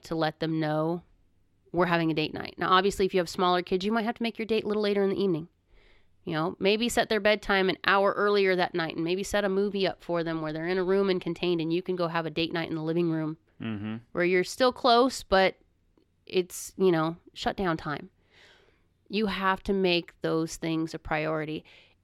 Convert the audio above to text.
to let them know we're having a date night. Now, obviously, if you have smaller kids, you might have to make your date a little later in the evening. You know, maybe set their bedtime an hour earlier that night and maybe set a movie up for them where they're in a room and contained, and you can go have a date night in the living room mm-hmm. where you're still close, but it's, you know, shut down time. You have to make those things a priority.